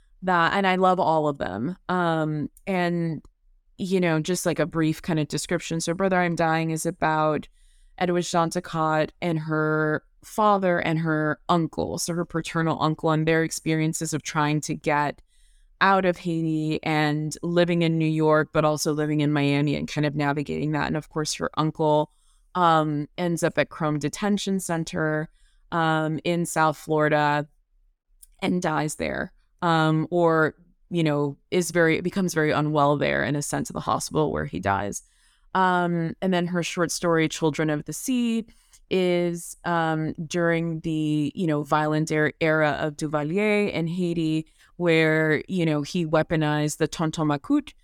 that and i love all of them um and you know, just like a brief kind of description. So, Brother I'm Dying is about Edward Shantacott and her father and her uncle. So, her paternal uncle and their experiences of trying to get out of Haiti and living in New York, but also living in Miami and kind of navigating that. And of course, her uncle um, ends up at Chrome Detention Center um, in South Florida and dies there. Um, or, you know, is very becomes very unwell there in a sense of the hospital where he dies. Um, and then her short story, Children of the Sea, is um during the, you know, violent er- era of Duvalier in Haiti, where, you know, he weaponized the Tonton Macoute,